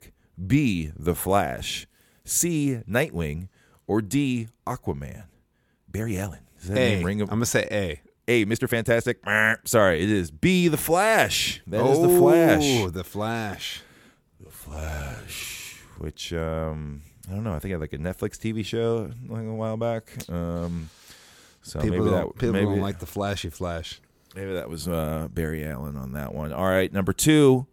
b the flash c nightwing or d aquaman barry allen is that a. Name Ring of- i'm going to say a a Mr. Fantastic. Sorry, it is. B the Flash. That oh, is the Flash. Oh, the Flash. The Flash. Which um, I don't know. I think I had like a Netflix TV show like a while back. Um so people, maybe don't, that, people maybe, don't like the flashy flash. Maybe that was uh, Barry Allen on that one. All right, number two,